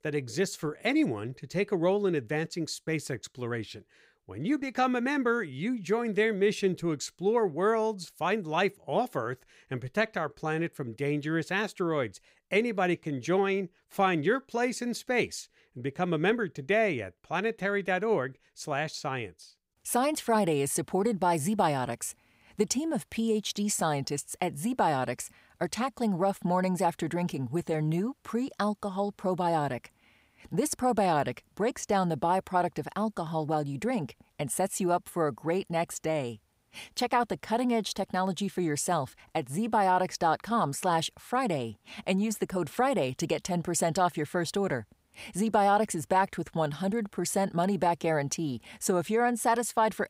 that exists for anyone to take a role in advancing space exploration. When you become a member, you join their mission to explore worlds, find life off Earth, and protect our planet from dangerous asteroids. Anybody can join. Find your place in space and become a member today at planetary.org/science. Science Friday is supported by Zbiotics. The team of PhD scientists at Zbiotics are tackling rough mornings after drinking with their new pre-alcohol probiotic. This probiotic breaks down the byproduct of alcohol while you drink and sets you up for a great next day. Check out the cutting-edge technology for yourself at Zbiotics.com/Friday and use the code Friday to get 10% off your first order. Zbiotics is backed with 100% money-back guarantee, so if you're unsatisfied for